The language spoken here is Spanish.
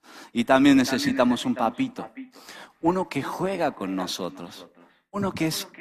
Y también necesitamos un papito. Uno que juega con nosotros. Uno que es